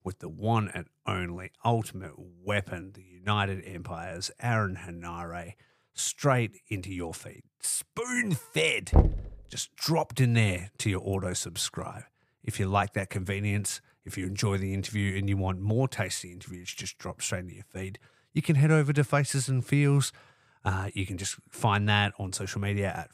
with the one and only ultimate weapon, the United Empire's Aaron Hanare, straight into your feet. Spoon fed, just dropped in there to your auto subscribe. If you like that convenience, if you enjoy the interview, and you want more tasty interviews, just drop straight into your feed. You can head over to Faces and Feels. Uh, you can just find that on social media at